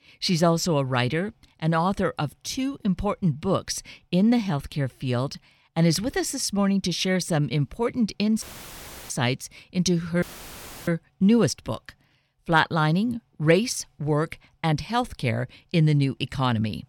She's also a writer and author of two important books in the healthcare field and is with us this morning to share some important insights into her newest book, Flatlining Race, Work, and Healthcare in the New Economy.